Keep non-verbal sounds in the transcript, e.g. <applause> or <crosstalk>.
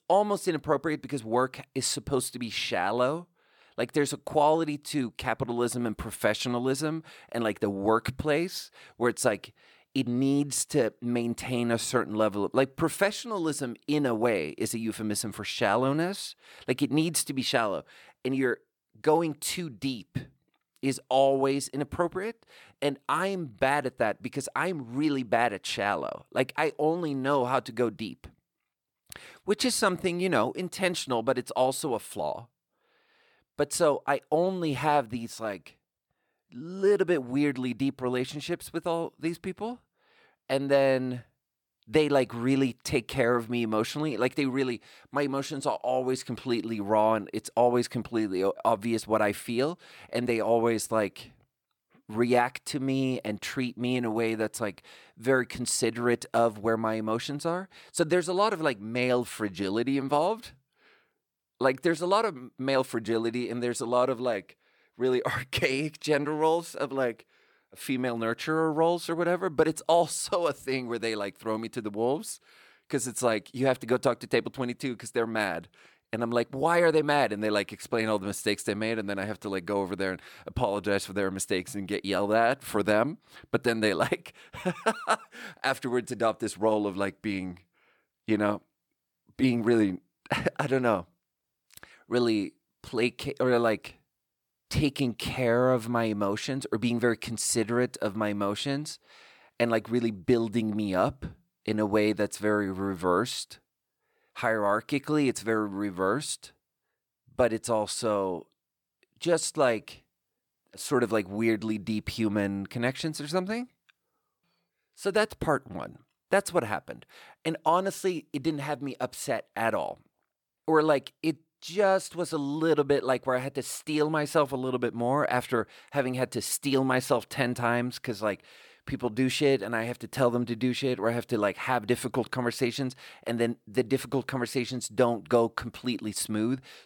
almost inappropriate because work is supposed to be shallow like there's a quality to capitalism and professionalism and like the workplace where it's like it needs to maintain a certain level of like professionalism in a way is a euphemism for shallowness like it needs to be shallow and you're going too deep Is always inappropriate. And I'm bad at that because I'm really bad at shallow. Like, I only know how to go deep, which is something, you know, intentional, but it's also a flaw. But so I only have these, like, little bit weirdly deep relationships with all these people. And then they like really take care of me emotionally. Like, they really, my emotions are always completely raw and it's always completely obvious what I feel. And they always like react to me and treat me in a way that's like very considerate of where my emotions are. So, there's a lot of like male fragility involved. Like, there's a lot of male fragility and there's a lot of like really archaic gender roles of like, Female nurturer roles or whatever, but it's also a thing where they like throw me to the wolves because it's like you have to go talk to Table 22 because they're mad, and I'm like, Why are they mad? And they like explain all the mistakes they made, and then I have to like go over there and apologize for their mistakes and get yelled at for them, but then they like <laughs> afterwards adopt this role of like being, you know, being really, <laughs> I don't know, really placate or like. Taking care of my emotions or being very considerate of my emotions and like really building me up in a way that's very reversed. Hierarchically, it's very reversed, but it's also just like sort of like weirdly deep human connections or something. So that's part one. That's what happened. And honestly, it didn't have me upset at all or like it. Just was a little bit like where I had to steal myself a little bit more after having had to steal myself 10 times because, like, people do shit and I have to tell them to do shit or I have to, like, have difficult conversations and then the difficult conversations don't go completely smooth.